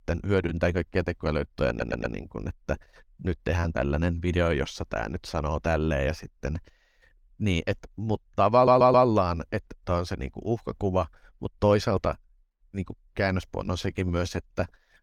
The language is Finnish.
hyödyntää kaikkia tekoälyttoja, niin että nyt tehdään tällainen video, jossa tämä nyt sanoo tälleen ja sitten niin, että, mutta tavallaan, että tämä on se niin kuin uhkakuva, mutta toisaalta niin kuin on sekin myös, että